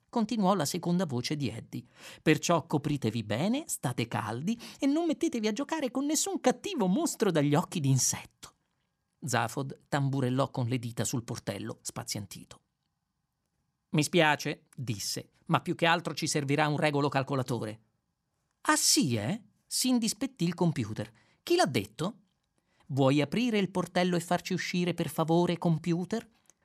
continuò la seconda voce di Eddie. Perciò copritevi bene, state caldi e non mettetevi a giocare con nessun cattivo mostro dagli occhi di insetto. Zafod tamburellò con le dita sul portello, spaziantito Mi spiace, disse, ma più che altro ci servirà un regolo calcolatore. Ah sì, eh? si indispettì il computer. Chi l'ha detto? Vuoi aprire il portello e farci uscire, per favore, computer?